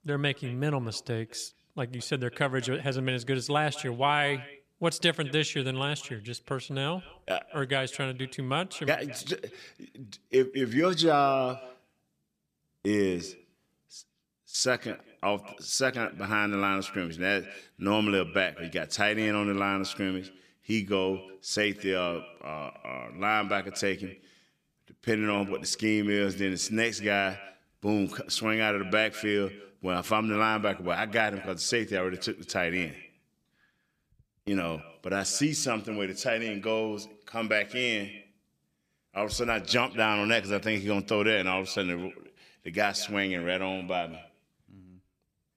they're making mental mistakes like you said their coverage hasn't been as good as last year why what's different this year than last year just personnel uh, or a guys trying to do too much. Or- if, if your job is second off second behind the line of scrimmage, and that's normally a back. You got tight end on the line of scrimmage. He go safety or uh, uh, uh, linebacker take him, depending on what the scheme is. Then this next guy, boom, swing out of the backfield. Well, if I'm the linebacker, but well, I got him because the safety I already took the tight end. You know. But I see something where the tight end goes, come back in. All of a sudden, I jump down on that because I think he's gonna throw that. And all of a sudden, the, the guy swinging right on by me.